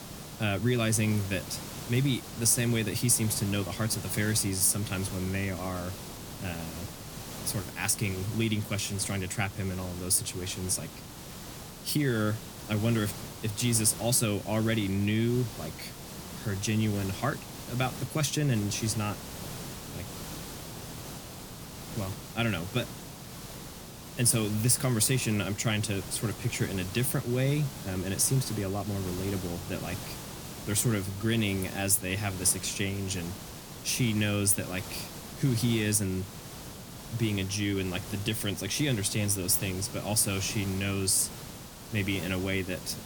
realizing that maybe the same way that he seems to know the hearts of the pharisees sometimes when they are uh sort of asking leading questions trying to trap him in all of those situations like here i wonder if if jesus also already knew like her genuine heart about the question and she's not like well i don't know but and so this conversation i'm trying to sort of picture it in a different way um, and it seems to be a lot more relatable that like they're sort of grinning as they have this exchange and she knows that like who he is and being a jew and like the difference like she understands those things but also she knows maybe in a way that